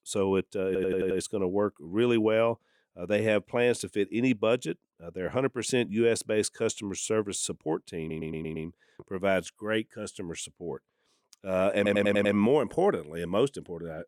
so it uh, it's going to work really well. Uh, they have plans to fit any budget uh, their 100% us-based customer service support team provides great customer support uh, and more importantly and most important I,